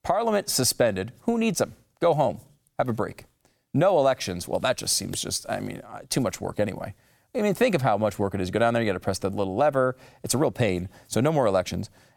Parliament suspended. Who needs them? Go home, have a break. No elections. Well, that just seems just—I mean, too much work anyway. I mean, think of how much work it is. You go down there, you got to press that little lever. It's a real pain. So no more elections.